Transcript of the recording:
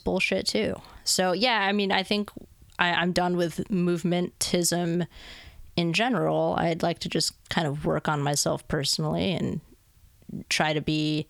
bullshit too. So yeah, I mean, I think I, I'm done with movementism. In general, I'd like to just kind of work on myself personally and try to be